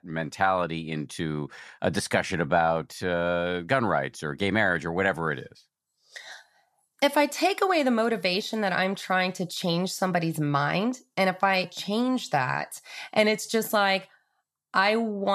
mentality into a discussion about uh, gun rights or gay marriage or whatever it is. If I take away the motivation that I'm trying to change somebody's mind, and if I change that, and it's just like, I